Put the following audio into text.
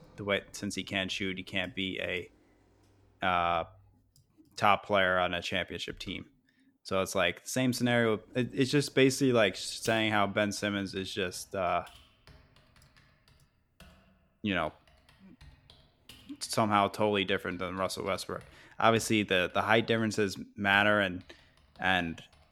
the way since he can't shoot, he can't be a uh, top player on a championship team. So it's like the same scenario. It's just basically like saying how Ben Simmons is just, uh, you know, somehow totally different than Russell Westbrook. Obviously the, the height differences matter and, and